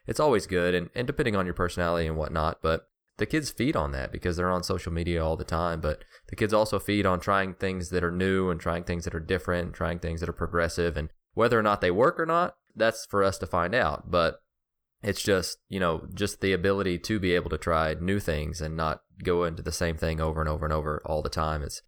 it's always good, and and depending on your personality and whatnot. But the kids feed on that because they're on social media all the time. But the kids also feed on trying things that are new and trying things that are different, trying things that are progressive, and whether or not they work or not, that's for us to find out. But it's just, you know, just the ability to be able to try new things and not go into the same thing over and over and over all the time. It's,